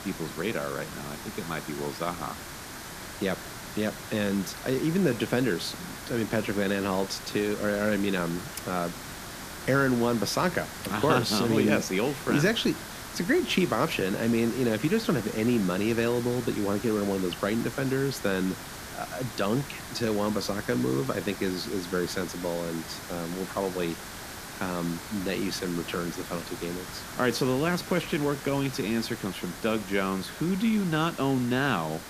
people's radar right now, I think it might be Will Zaha. Yep. Yep. Yeah. And I, even the defenders, I mean, Patrick Van Anhalt, too, or, or I mean, um, uh, Aaron won Basaka, of course. I mean, yes, yeah, the old friend. He's actually it's a great, cheap option. I mean, you know, if you just don't have any money available, but you want to get rid of one of those Brighton defenders, then a dunk to Juan Basaka move, I think, is, is very sensible and um, will probably um, net you some returns the final two game weeks. All right. So the last question we're going to answer comes from Doug Jones Who do you not own now?